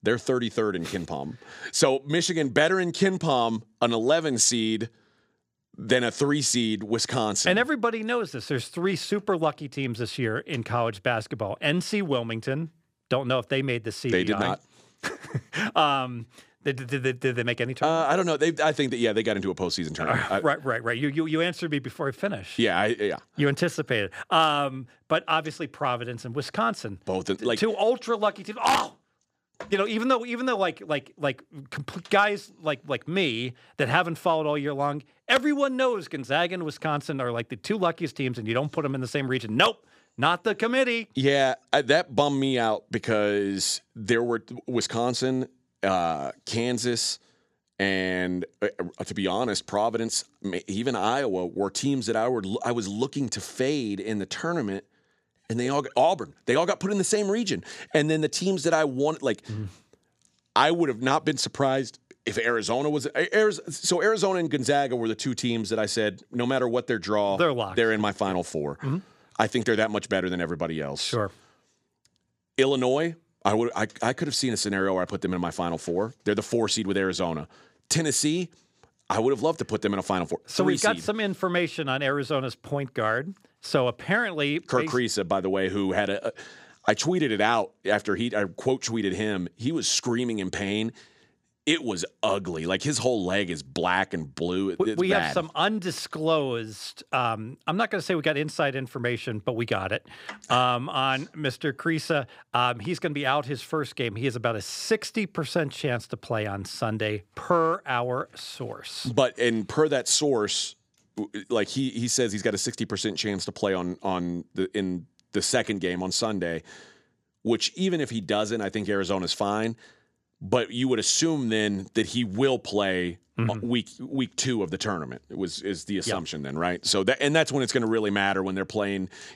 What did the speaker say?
they're 33rd in Ken Palm, so michigan better in kinpom an 11 seed than a 3 seed wisconsin and everybody knows this there's three super lucky teams this year in college basketball nc wilmington don't know if they made the seed. they did not um did they, did, they, did they make any turn uh, I don't know. They, I think that yeah, they got into a postseason tournament. Uh, I, right, right, right. You, you you answered me before I finished. Yeah, I, yeah. You anticipated. Um, but obviously, Providence and Wisconsin both d- like two ultra lucky teams. Oh, you know, even though even though like like like compl- guys like like me that haven't followed all year long, everyone knows Gonzaga and Wisconsin are like the two luckiest teams, and you don't put them in the same region. Nope, not the committee. Yeah, I, that bummed me out because there were Wisconsin. Uh, Kansas and uh, to be honest, Providence, even Iowa, were teams that I were I was looking to fade in the tournament, and they all got Auburn. They all got put in the same region, and then the teams that I wanted, like mm-hmm. I would have not been surprised if Arizona was Arizona, so. Arizona and Gonzaga were the two teams that I said, no matter what their draw, they're locked. They're in my final four. Mm-hmm. I think they're that much better than everybody else. Sure, Illinois. I would I, I could have seen a scenario where I put them in my final four. They're the four seed with Arizona. Tennessee, I would have loved to put them in a final four. So Three we've seed. got some information on Arizona's point guard. So apparently Kirk Kresa, by the way, who had a, a I tweeted it out after he I quote tweeted him. He was screaming in pain it was ugly like his whole leg is black and blue it's we bad. have some undisclosed um, i'm not going to say we got inside information but we got it um, on mr Krisa, Um, he's going to be out his first game he has about a 60% chance to play on sunday per our source but and per that source like he he says he's got a 60% chance to play on, on the in the second game on sunday which even if he doesn't i think arizona's fine but you would assume then that he will play mm-hmm. week week two of the tournament. Was is the assumption yeah. then, right? So that and that's when it's going to really matter when they're playing